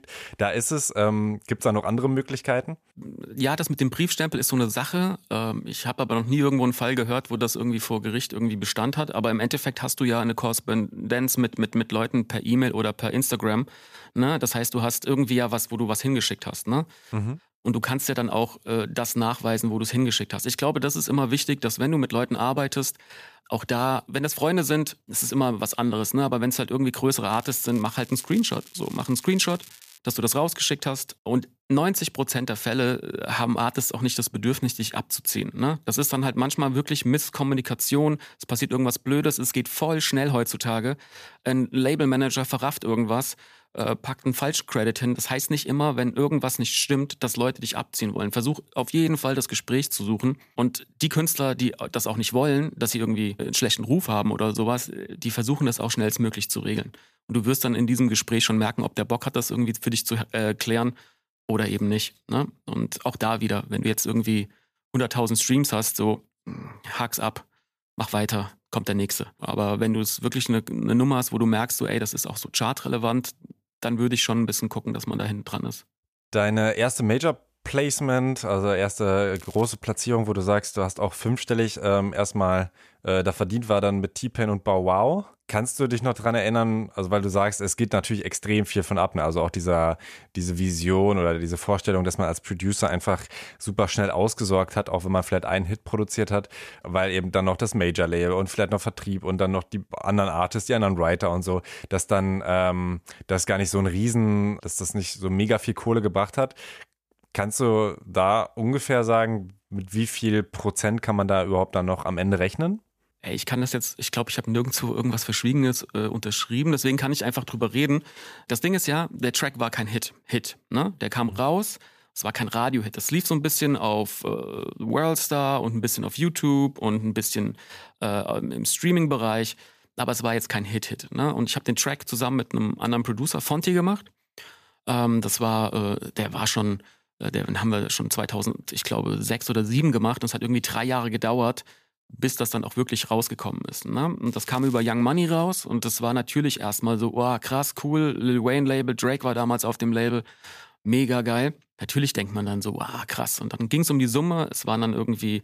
Da ist es. Ähm, Gibt es da noch andere Möglichkeiten? Ja, das mit dem Briefstempel ist so eine Sache. Ähm, ich habe aber noch nie irgendwo einen Fall gehört, wo das irgendwie vor Gericht irgendwie Bestand hat. Aber im Endeffekt hast du ja eine Korrespondenz mit, mit, mit Leuten per E-Mail oder per Instagram. Ne? Das heißt, du hast irgendwie ja was, wo du was hingeschickt hast. Ne? Mhm. Und du kannst ja dann auch äh, das nachweisen, wo du es hingeschickt hast. Ich glaube, das ist immer wichtig, dass wenn du mit Leuten arbeitest, auch da, wenn das Freunde sind, es ist immer was anderes, ne? aber wenn es halt irgendwie größere Artists sind, mach halt einen Screenshot. So, mach einen Screenshot. Dass du das rausgeschickt hast und 90 Prozent der Fälle haben Artists auch nicht das Bedürfnis, dich abzuziehen. Ne? Das ist dann halt manchmal wirklich Misskommunikation. Es passiert irgendwas Blödes. Es geht voll schnell heutzutage. Ein Labelmanager verrafft irgendwas, packt einen Falschcredit hin. Das heißt nicht immer, wenn irgendwas nicht stimmt, dass Leute dich abziehen wollen. Versuch auf jeden Fall das Gespräch zu suchen und die Künstler, die das auch nicht wollen, dass sie irgendwie einen schlechten Ruf haben oder sowas, die versuchen das auch schnellstmöglich zu regeln du wirst dann in diesem Gespräch schon merken, ob der Bock hat das irgendwie für dich zu äh, klären oder eben nicht. Ne? Und auch da wieder, wenn du jetzt irgendwie 100.000 Streams hast, so, hacks hm, ab, mach weiter, kommt der nächste. Aber wenn du es wirklich eine ne Nummer hast, wo du merkst, so, ey, das ist auch so chartrelevant, dann würde ich schon ein bisschen gucken, dass man da hinten dran ist. Deine erste major Placement, also erste große Platzierung, wo du sagst, du hast auch fünfstellig ähm, erstmal äh, da verdient war dann mit T-Pain und Bow Wow. Kannst du dich noch daran erinnern? Also weil du sagst, es geht natürlich extrem viel von ab, ne? also auch dieser, diese Vision oder diese Vorstellung, dass man als Producer einfach super schnell ausgesorgt hat, auch wenn man vielleicht einen Hit produziert hat, weil eben dann noch das Major Label und vielleicht noch Vertrieb und dann noch die anderen Artists, die anderen Writer und so, dass dann ähm, das gar nicht so ein Riesen, dass das nicht so mega viel Kohle gebracht hat. Kannst du da ungefähr sagen, mit wie viel Prozent kann man da überhaupt dann noch am Ende rechnen? Hey, ich kann das jetzt. Ich glaube, ich habe nirgendwo irgendwas Verschwiegenes äh, unterschrieben. Deswegen kann ich einfach drüber reden. Das Ding ist ja, der Track war kein Hit. Hit. Ne, der kam raus. Es war kein Radio-Hit. Das lief so ein bisschen auf äh, Worldstar und ein bisschen auf YouTube und ein bisschen äh, im Streaming-Bereich. Aber es war jetzt kein Hit-Hit. Ne, und ich habe den Track zusammen mit einem anderen Producer Fonty gemacht. Ähm, das war, äh, der war schon der haben wir schon 2000, ich glaube, sechs oder sieben gemacht. Und es hat irgendwie drei Jahre gedauert, bis das dann auch wirklich rausgekommen ist. Und das kam über Young Money raus. Und das war natürlich erstmal so, krass, cool. Lil Wayne-Label, Drake war damals auf dem Label. Mega geil. Natürlich denkt man dann so, krass. Und dann ging es um die Summe. Es waren dann irgendwie